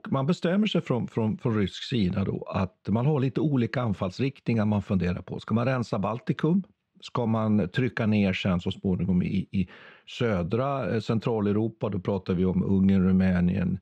man bestämmer sig från, från, från rysk sida att man har lite olika anfallsriktningar. man funderar på. funderar Ska man rensa Baltikum? Ska man trycka ner sen så småningom i södra Centraleuropa? Då pratar vi om Ungern, Rumänien,